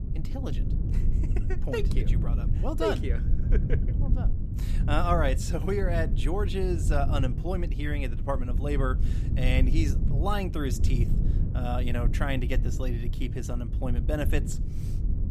intelligent point that you. you brought up. Well done. Thank you. well done. Uh, all right, so we are at George's uh, unemployment hearing at the Department of Labor, and he's lying through his teeth, uh, you know, trying to get this lady to keep his unemployment benefits.